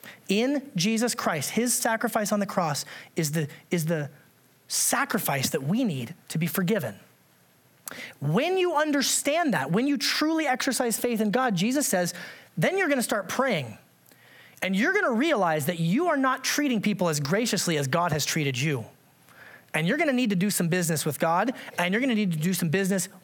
In Jesus Christ, His sacrifice on the cross is the, is the sacrifice that we need to be forgiven. When you understand that, when you truly exercise faith in God, Jesus says, then you're gonna start praying. And you're gonna realize that you are not treating people as graciously as God has treated you. And you're gonna need to do some business with God, and you're gonna need to do some business